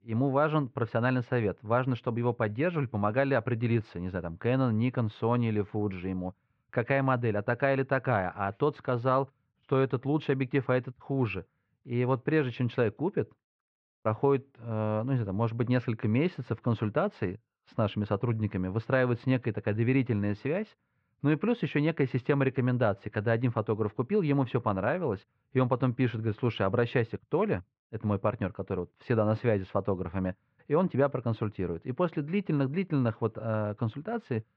ему важен профессиональный совет, важно, чтобы его поддерживали, помогали определиться, не знаю, там, Canon, Никон, Сони или Фуджи ему, какая модель, а такая или такая, а тот сказал, что этот лучший объектив, а этот хуже, и вот прежде, чем человек купит, проходит, э, ну, не знаю, может быть, несколько месяцев консультации с нашими сотрудниками, выстраивается некая такая доверительная связь, ну и плюс еще некая система рекомендаций, когда один фотограф купил, ему все понравилось, и он потом пишет, говорит, слушай, обращайся к Толе, это мой партнер, который вот всегда на связи с фотографами. И он тебя проконсультирует. И после длительных, длительных вот, э, консультаций